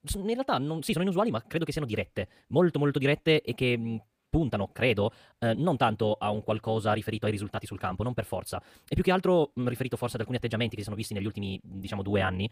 in realtà non sì, sono inusuali, ma credo che siano dirette, molto molto dirette, e che puntano, credo. Eh, non tanto a un qualcosa riferito ai risultati sul campo, non per forza. E più che altro mh, riferito forse ad alcuni atteggiamenti che si sono visti negli ultimi, diciamo, due anni.